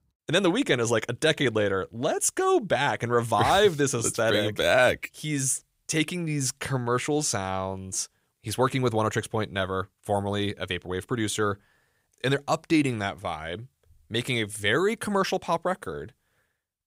And then the weekend is like a decade later, let's go back and revive this aesthetic. let's bring it back. He's taking these commercial sounds. He's working with Wano Tricks Point Never, formerly a Vaporwave producer, and they're updating that vibe, making a very commercial pop record,